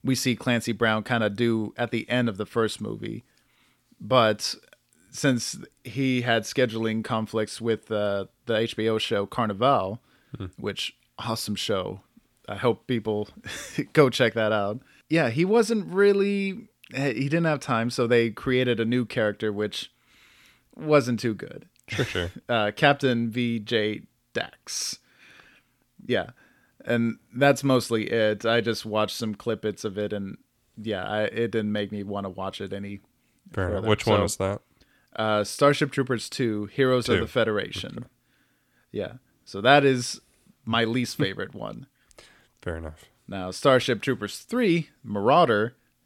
we see Clancy Brown kind of do at the end of the first movie. But since he had scheduling conflicts with uh, the HBO show Carnival, mm-hmm. which awesome show, I hope people go check that out. Yeah, he wasn't really—he didn't have time, so they created a new character, which wasn't too good. Sure, sure. Uh, Captain VJ Dax. Yeah, and that's mostly it. I just watched some clipits of it, and yeah, I, it didn't make me want to watch it any further. Which so, one was that? Uh, Starship Troopers Two: Heroes two. of the Federation. Okay. Yeah, so that is my least favorite one. Fair enough. Now, Starship Troopers Three: Marauder,